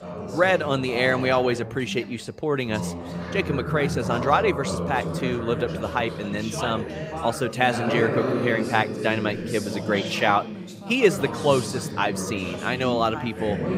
Red on the air, and we always appreciate you supporting us. Jacob McRae says Andrade versus Pac 2 lived up to the hype and then some. Also, Taz and Jericho comparing Pac to Dynamite Kid was a great shout. He is the closest I've seen. I know a lot of people